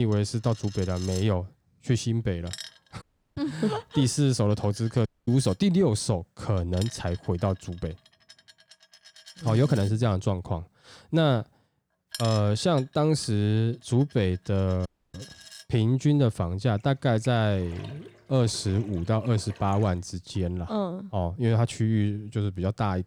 为是到祖北了？没有，去新北了，第四手的投资客五手、第六手可能才回到祖北，哦，有可能是这样的状况。那，呃，像当时竹北的平均的房价大概在二十五到二十八万之间啦。哦、嗯嗯，嗯嗯嗯嗯、因为它区域就是比较大一